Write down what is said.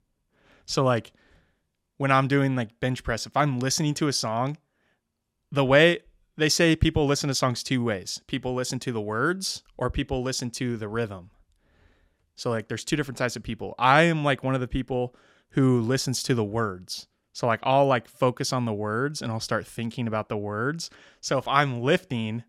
So like when I'm doing like bench press if I'm listening to a song, the way they say people listen to songs two ways. People listen to the words or people listen to the rhythm. So like, there's two different types of people. I am like one of the people who listens to the words. So like, I'll like focus on the words and I'll start thinking about the words. So if I'm lifting